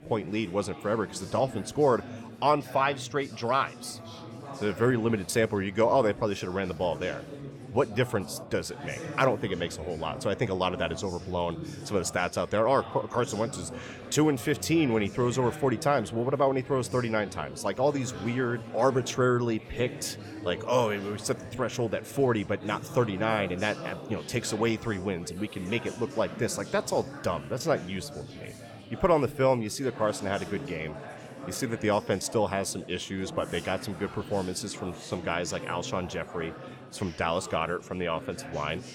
point lead wasn't forever because the Dolphins scored on five straight drives. A very limited sample where you go, oh, they probably should have ran the ball there. What difference does it make? I don't think it makes a whole lot. So I think a lot of that is overblown. Some of the stats out there are carson Wentz is two and fifteen when he throws over 40 times. Well, what about when he throws 39 times? Like all these weird, arbitrarily picked, like, oh, we set the threshold at 40, but not 39. And that you know, takes away three wins and we can make it look like this. Like, that's all dumb. That's not useful to me. You put on the film, you see that Carson had a good game. You see that the offense still has some issues, but they got some good performances from some guys like Alshon Jeffrey, from Dallas Goddard from the offensive line,